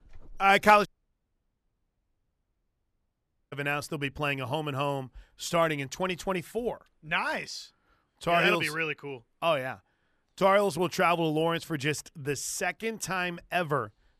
right, college have announced they'll be playing a home and home starting in 2024 nice tar heels yeah, will be really cool oh yeah tar heels will travel to lawrence for just the second time ever